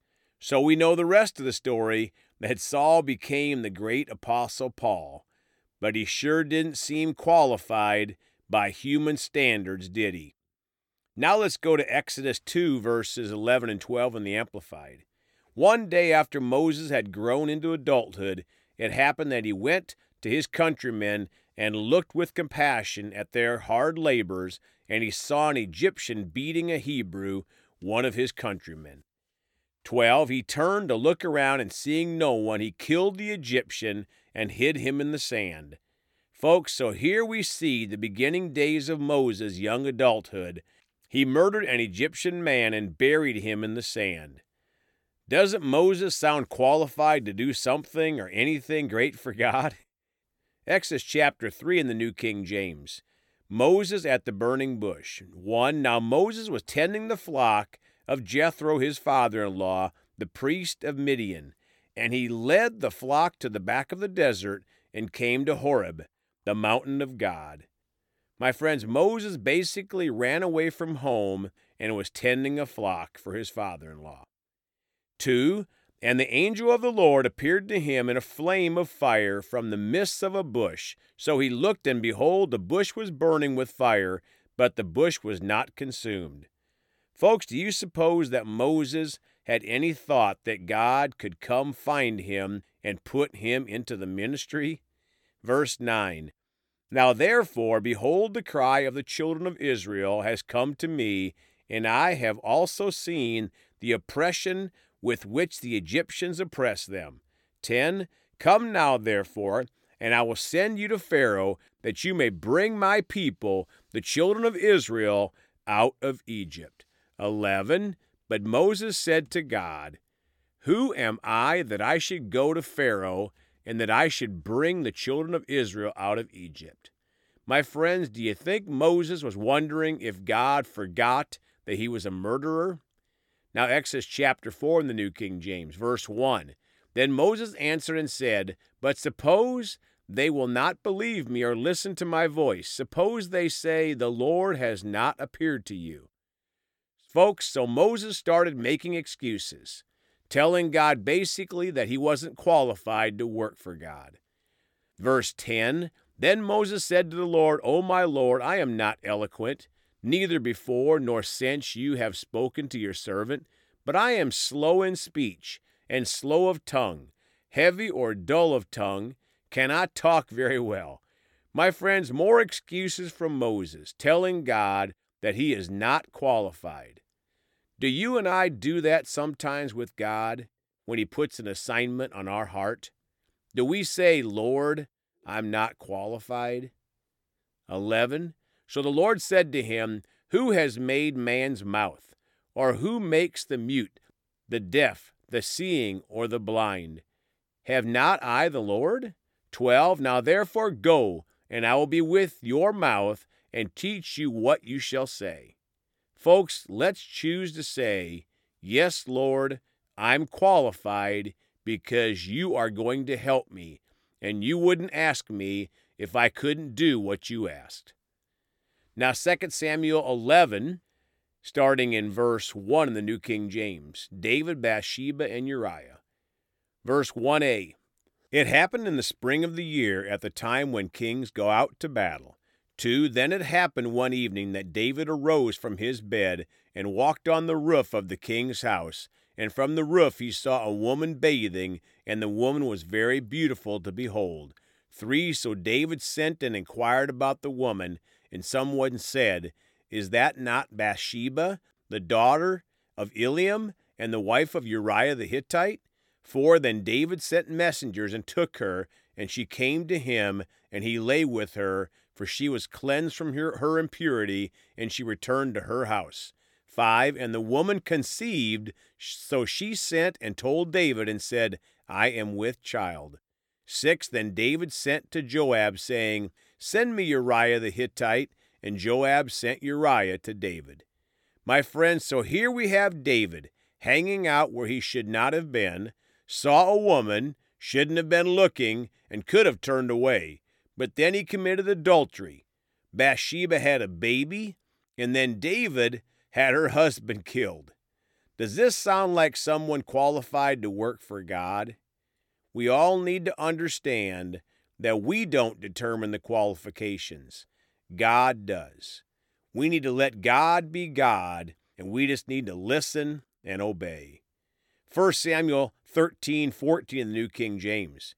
So we know the rest of the story that Saul became the great apostle Paul, but he sure didn't seem qualified by human standards, did he? Now let's go to Exodus 2, verses 11 and 12 in the Amplified. One day after Moses had grown into adulthood, it happened that he went to his countrymen and looked with compassion at their hard labors and he saw an egyptian beating a hebrew one of his countrymen 12 he turned to look around and seeing no one he killed the egyptian and hid him in the sand folks so here we see the beginning days of moses young adulthood he murdered an egyptian man and buried him in the sand doesn't moses sound qualified to do something or anything great for god Exodus chapter 3 in the New King James. Moses at the burning bush. 1. Now Moses was tending the flock of Jethro, his father in law, the priest of Midian, and he led the flock to the back of the desert and came to Horeb, the mountain of God. My friends, Moses basically ran away from home and was tending a flock for his father in law. 2. And the angel of the Lord appeared to him in a flame of fire from the midst of a bush. So he looked, and behold, the bush was burning with fire, but the bush was not consumed. Folks, do you suppose that Moses had any thought that God could come find him and put him into the ministry? Verse 9 Now therefore, behold, the cry of the children of Israel has come to me, and I have also seen the oppression. With which the Egyptians oppressed them. 10. Come now, therefore, and I will send you to Pharaoh that you may bring my people, the children of Israel, out of Egypt. 11. But Moses said to God, Who am I that I should go to Pharaoh and that I should bring the children of Israel out of Egypt? My friends, do you think Moses was wondering if God forgot that he was a murderer? now exodus chapter four in the new king james verse one then moses answered and said but suppose they will not believe me or listen to my voice suppose they say the lord has not appeared to you. folks so moses started making excuses telling god basically that he wasn't qualified to work for god verse ten then moses said to the lord o oh my lord i am not eloquent. Neither before nor since you have spoken to your servant, but I am slow in speech and slow of tongue, heavy or dull of tongue, cannot talk very well. My friends, more excuses from Moses telling God that he is not qualified. Do you and I do that sometimes with God when he puts an assignment on our heart? Do we say, Lord, I'm not qualified? 11. So the Lord said to him, Who has made man's mouth? or who makes the mute, the deaf, the seeing, or the blind? Have not I the Lord? twelve. Now therefore go, and I will be with your mouth, and teach you what you shall say. Folks, let's choose to say, Yes, Lord, I'm qualified, because you are going to help me, and you wouldn't ask me if I couldn't do what you asked now second samuel 11 starting in verse one in the new king james david bathsheba and uriah verse one a it happened in the spring of the year at the time when kings go out to battle. two then it happened one evening that david arose from his bed and walked on the roof of the king's house and from the roof he saw a woman bathing and the woman was very beautiful to behold three so david sent and inquired about the woman. And someone said, Is that not Bathsheba, the daughter of Iliam, and the wife of Uriah the Hittite? For then David sent messengers and took her, and she came to him, and he lay with her, for she was cleansed from her impurity, and she returned to her house. 5. And the woman conceived, so she sent and told David and said, I am with child. 6. Then David sent to Joab, saying, Send me Uriah the Hittite, and Joab sent Uriah to David. My friends, so here we have David hanging out where he should not have been, saw a woman, shouldn't have been looking, and could have turned away, but then he committed adultery. Bathsheba had a baby, and then David had her husband killed. Does this sound like someone qualified to work for God? We all need to understand. That we don't determine the qualifications. God does. We need to let God be God, and we just need to listen and obey. First Samuel thirteen fourteen, 14, the New King James.